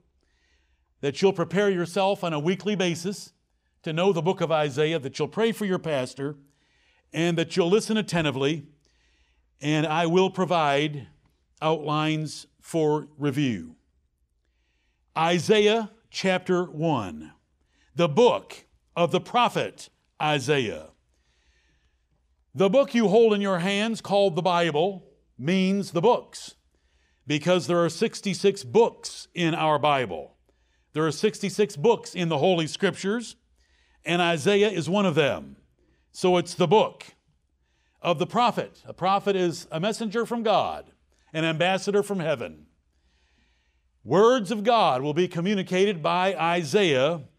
that you'll prepare yourself on a weekly basis to know the book of Isaiah, that you'll pray for your pastor, and that you'll listen attentively, and I will provide outlines for review. Isaiah chapter 1. The book of the prophet Isaiah. The book you hold in your hands, called the Bible, means the books, because there are 66 books in our Bible. There are 66 books in the Holy Scriptures, and Isaiah is one of them. So it's the book of the prophet. A prophet is a messenger from God, an ambassador from heaven. Words of God will be communicated by Isaiah.